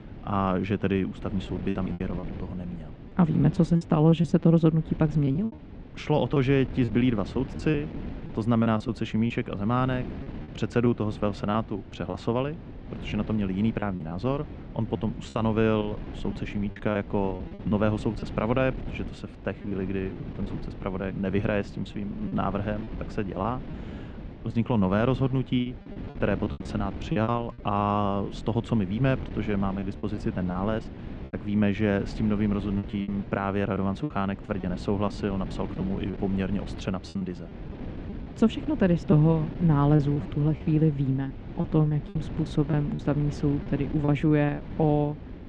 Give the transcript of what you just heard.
a že tedy ústavní soud by tam ingerovat do toho neměl. A víme, co se stalo, že se to rozhodnutí pak změnilo? Šlo o to, že ti zbylí dva soudci, to znamená soudce Šimíček a Zemánek, Předsedu toho svého senátu přehlasovali, protože na to měli jiný právní názor. On potom ustanovil soudce Šimíčka jako nového soudce zpravodaje, protože to se v té chvíli, kdy ten soudce zpravodaje nevyhraje s tím svým návrhem, tak se dělá. Vzniklo nové rozhodnutí, které potom senát přijal a z toho, co my víme, protože máme k dispozici ten nález, tak víme, že s tím novým rozhodnutím právě Radovan Suchánek tvrdě nesouhlasil. Napsal k tomu i poměrně ostře napsaný design. Co všechno tedy z toho nálezu v tuhle chvíli víme? O tom, jakým způsobem ústavní soud tedy uvažuje o